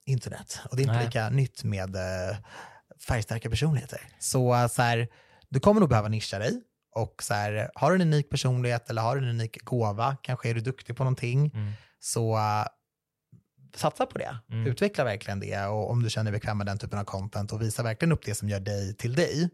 internet och det är inte Nej. lika nytt med färgstarka personligheter. Så, så här, du kommer nog behöva nischa dig. Och så här, Har du en unik personlighet eller har du en unik gåva, kanske är du duktig på någonting, mm. så satsa på det. Mm. Utveckla verkligen det Och om du känner dig bekväm med den typen av content och visa verkligen upp det som gör dig till dig.